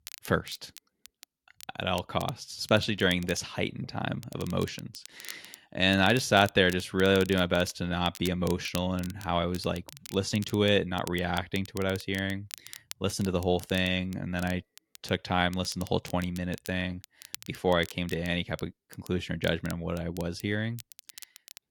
first at all costs especially during this heightened time of emotions and i just sat there just really would do my best to not be emotional and how i was like listening to it and not reacting to what i was hearing Listen to the whole thing and then i took time listened to the whole 20 minute thing before i came to any kind of conclusion or judgment on what i was hearing